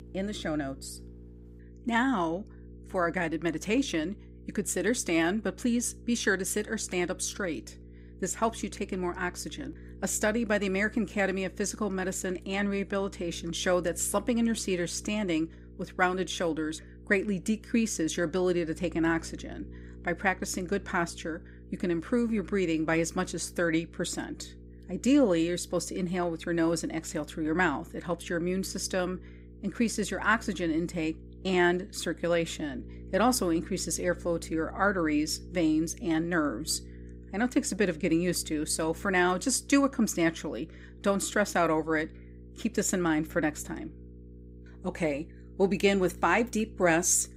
in the show notes. Now, for our guided meditation, you could sit or stand, but please be sure to sit or stand up straight. This helps you take in more oxygen. A study by the American Academy of Physical Medicine and Rehabilitation showed that slumping in your seat or standing with rounded shoulders greatly decreases your ability to take in oxygen by practicing good posture you can improve your breathing by as much as 30% ideally you're supposed to inhale with your nose and exhale through your mouth it helps your immune system increases your oxygen intake and circulation it also increases airflow to your arteries veins and nerves i know it takes a bit of getting used to so for now just do what comes naturally don't stress out over it keep this in mind for next time okay We'll begin with five deep breaths